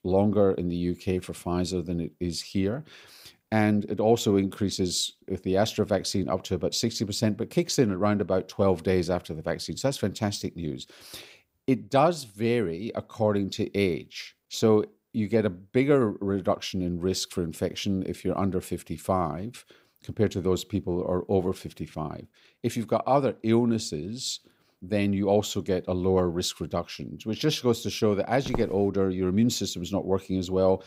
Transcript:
longer in the UK for Pfizer than it is here. And it also increases with the Astra vaccine up to about 60%, but kicks in around about 12 days after the vaccine. So that's fantastic news. It does vary according to age. So you get a bigger reduction in risk for infection if you're under 55 compared to those people who are over 55. If you've got other illnesses, then you also get a lower risk reduction, which just goes to show that as you get older, your immune system is not working as well,